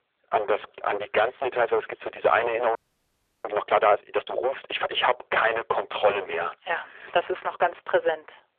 an, das, an die ganzen Details, aber es gibt so diese eine Erinnerung, die noch klar da ist, dass du rufst, ich, ich habe keine Kontrolle mehr. Ja, das ist noch ganz präsent.